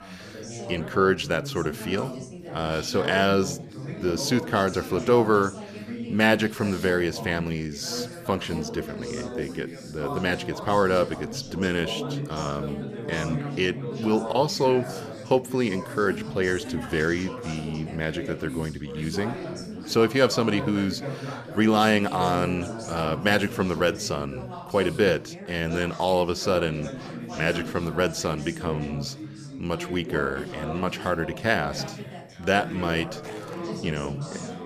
encourage that sort of feel. Uh, so, as the sooth cards are flipped over, magic from the various families functions differently they get the, the magic gets powered up it gets diminished um, and it will also hopefully encourage players to vary the magic that they're going to be using so if you have somebody who's relying on uh, magic from the red sun quite a bit and then all of a sudden magic from the red sun becomes much weaker and much harder to cast that might you know